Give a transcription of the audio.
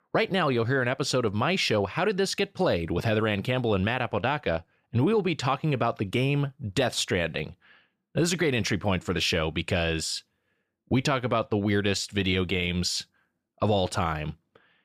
Right now, you'll hear an episode of my show, How Did This Get Played, with Heather Ann Campbell and Matt Apodaca, and we will be talking about the game Death Stranding. Now, this is a great entry point for the show because we talk about the weirdest video games of all time.